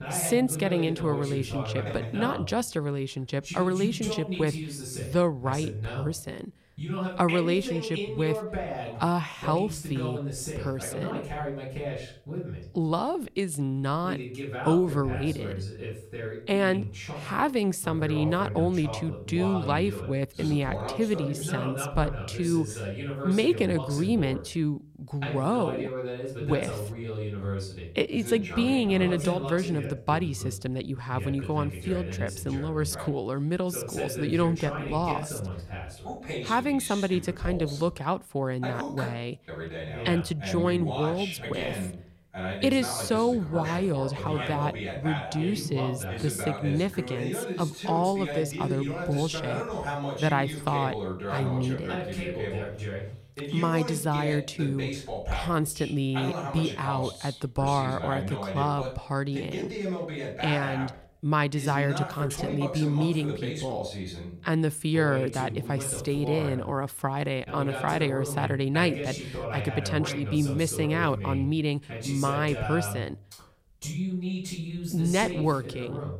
Since getting into a relationship, but not just a relationship, a relationship with the right person, a relationship with a healthy person. Love is not overrated. And having somebody not only to do life with in the activity sense, but to make an agreement to grow with. It's like being in an adult version of the buddy system that you have when you go on field trips in lower school or middle school so that you don't get lost. Having somebody to kind of look out for in that way and to join worlds with, it is so wild how that reduces the significance of all of this other bullshit that I thought I needed. My desire to constantly be out at the bar or at the club partying and my desire to constantly be meeting people and the fear that if i stayed in or a friday on a friday or a saturday night that i could potentially be missing out on meeting my person networking